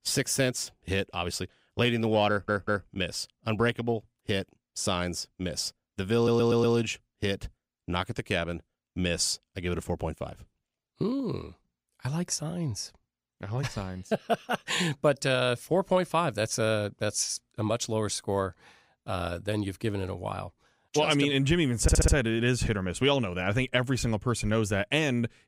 six cents hit obviously lady in the water miss unbreakable hit signs miss the village hit knock at the cabin miss i give it a 4.5 hmm i like signs i like signs but uh, 4.5 that's a, that's a much lower score uh, than you've given it a while well, I mean, and Jim even said it, it is hit or miss. We all know that. I think every single person knows that, and